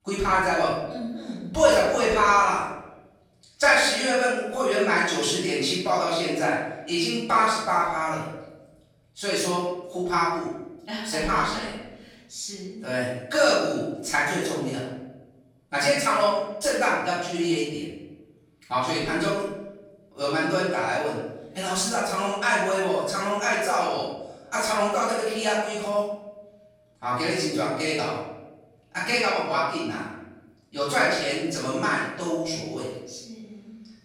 贵趴你知不？嗯嗯，不会再不会趴啦。在十月份会员买九十点七，报到现在已经八十八趴了，所以说忽趴忽。呼啪呼谁怕谁 ？是对个股才最重要。那今天长隆震荡比较剧烈一点，好，所以盘中有蛮多人打来问：“哎、欸，老师啊，长隆爱买不？长隆爱造不？啊，长隆到底要吸压几颗？啊，给你精准给构。啊，解构嘛无要紧呐，有赚钱怎么卖都无所谓。是